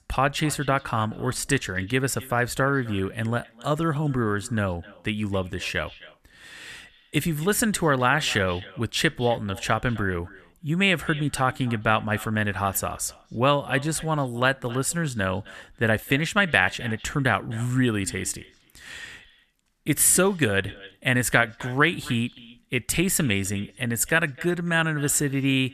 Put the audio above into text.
podchaser.com, or Stitcher and give us a five star review and let other homebrewers know that you love this show. If you've listened to our last show with Chip Walton of Chop and Brew, you may have heard me talking about my fermented hot sauce. Well, I just want to let the listeners know that I finished my batch and it turned out really tasty. It's so good and it's got great heat, it tastes amazing, and it's got a good amount of acidity